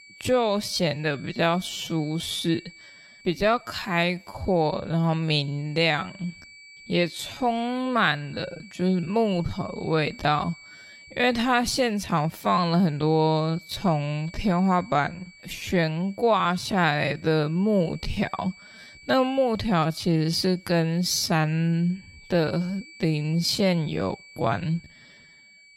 就显得比较舒适、比较开阔，然后明亮。也充满了就是木头的味道，因为它现场放了很多从天花板悬挂下来的木条，那木条其实是跟山的零线有关